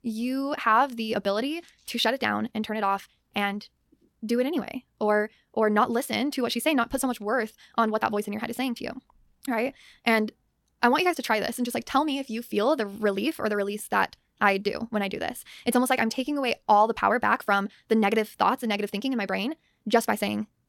you have the ability to shut it down and turn it off and do it anyway or or not listen to what she's saying, not put so much worth on what that voice in your head is saying to you. All right? And I want you guys to try this and just like tell me if you feel the relief or the release that I do when I do this. It's almost like I'm taking away all the power back from the negative thoughts and negative thinking in my brain just by saying,